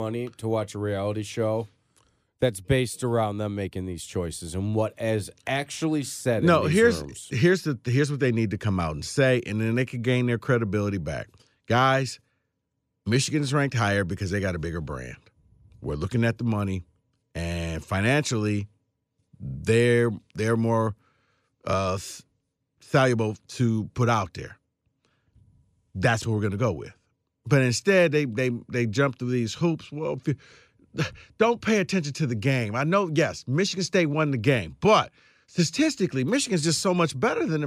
to watch a reality show that's based around them making these choices and what as actually said no these here's rooms. here's the here's what they need to come out and say and then they could gain their credibility back guys michigan's ranked higher because they got a bigger brand we're looking at the money and financially they're they're more uh, valuable to put out there. That's what we're gonna go with. But instead, they they they jump through these hoops. Well, if you, don't pay attention to the game. I know. Yes, Michigan State won the game, but statistically, Michigan's just so much better than